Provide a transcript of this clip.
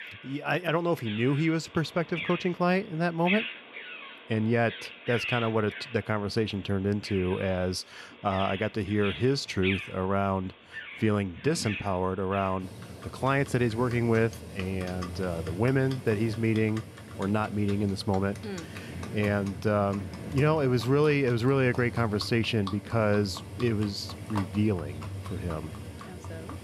I, I don't know if he knew he was a prospective coaching client in that moment and yet that's kind of what it, the conversation turned into as uh, i got to hear his truth around feeling disempowered around the clients that he's working with and uh, the women that he's meeting we not meeting in this moment, mm. and um, you know it was really it was really a great conversation because it was revealing for him. How so?